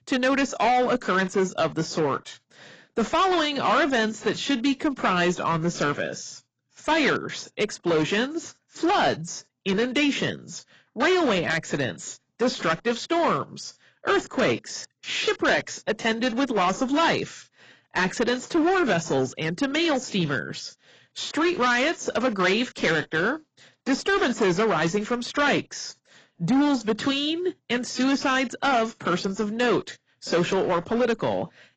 to notice all occurrences of the sort the following are events that should be comprised on the service fires explosions floods inundations railway accidents destructive storms earthquakes shipwrecks attended with loss of life Accidents to war vessels and to mail steamers, street riots of a grave character, disturbances arising from strikes, duels between and suicides of persons of note, social or political,